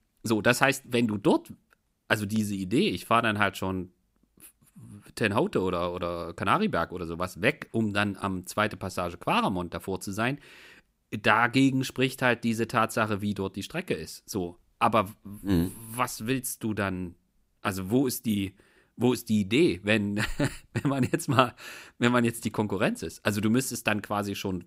so, das heißt, wenn du dort, also diese Idee, ich fahre dann halt schon Ten oder, oder Kanariberg oder sowas weg, um dann am zweiten Passage Quaramont davor zu sein dagegen spricht halt diese Tatsache, wie dort die Strecke ist. So, aber w- mhm. was willst du dann, also wo ist die, wo ist die Idee, wenn, wenn man jetzt mal, wenn man jetzt die Konkurrenz ist? Also du müsstest dann quasi schon